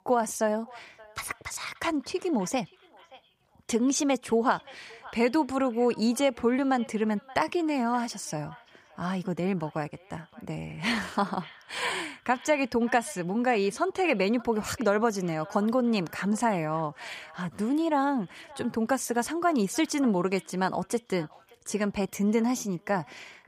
왔어요. 바삭바삭한 튀김옷에 등심의 조화, 배도 부르고 이제 볼륨만 들으면 딱이네요. 하셨어요. 아, 이거 내일 먹어야겠다. 네. 갑자기 돈가스, 뭔가 이 선택의 메뉴폭이 확 넓어지네요. 건고님, 감사해요. 아, 눈이랑 좀 돈가스가 상관이 있을지는 모르겠지만 어쨌든 지금 배 든든하시니까